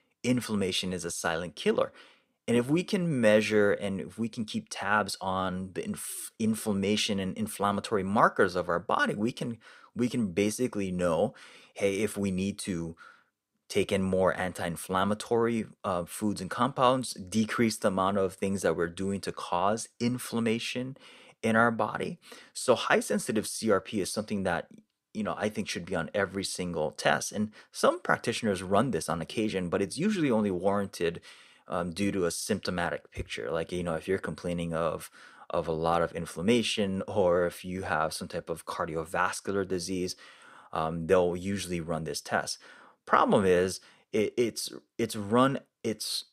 inflammation is a silent killer. And if we can measure and if we can keep tabs on the inf- inflammation and inflammatory markers of our body, we can we can basically know hey, if we need to Take in more anti-inflammatory uh, foods and compounds. Decrease the amount of things that we're doing to cause inflammation in our body. So high sensitive CRP is something that you know I think should be on every single test. And some practitioners run this on occasion, but it's usually only warranted um, due to a symptomatic picture. Like you know if you're complaining of of a lot of inflammation, or if you have some type of cardiovascular disease, um, they'll usually run this test problem is it, it's it's run it's